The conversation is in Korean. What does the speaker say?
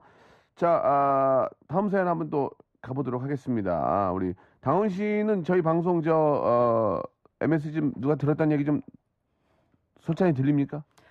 자, 아, 어, 다음 사연 한번또 가보도록 하겠습니다. 우리, 당원 씨는 저희 방송, 저, 어, MS 지금 누가 들었다는 얘기 좀 소찬이 들립니까? 소찬이 네